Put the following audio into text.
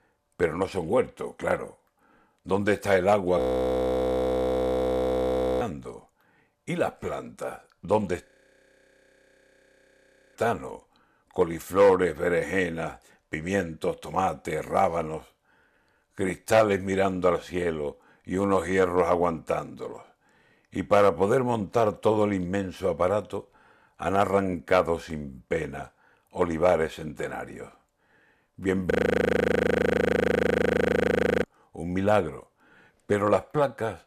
pero no son huertos, claro. ¿Dónde está el agua regando? ¿Y las plantas, dónde están? huertano, coliflores, berenjenas, pimientos, tomates, rábanos, cristales mirando al cielo y unos hierros aguantándolos. Y para poder montar todo el inmenso aparato, han arrancado sin pena olivares centenarios. Bienvenida un milagro, pero las placas